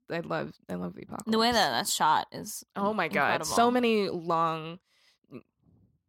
I love I love the apocalypse. The way that shot is. Oh my incredible. god! So many long.